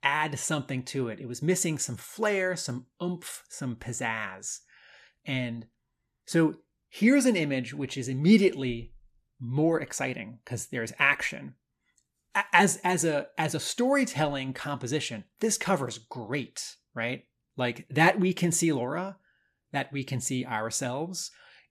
add something to it. It was missing some flair, some oomph, some pizzazz. And so here's an image which is immediately more exciting because there's action. As as a as a storytelling composition, this cover's great, right? Like that we can see Laura, that we can see ourselves